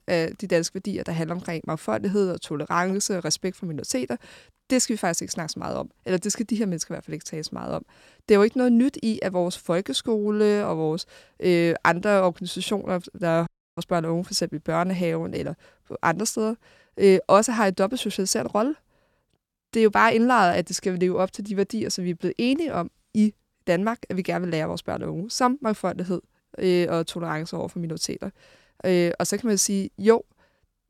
af de danske værdier, der handler omkring mangfoldighed og tolerance og respekt for minoriteter. Det skal vi faktisk ikke snakke så meget om, eller det skal de her mennesker i hvert fald ikke tages meget om. Det er jo ikke noget nyt i, at vores folkeskole og vores øh, andre organisationer, der vores børn og unge, for eksempel i børnehaven eller andre steder, øh, også har et dobbelt socialt rolle. Det er jo bare indlagt, at det skal leve op til de værdier, som vi er blevet enige om i Danmark, at vi gerne vil lære vores børn og unge, som mangfoldighed øh, og tolerance over for minoriteter. Øh, og så kan man jo sige, jo,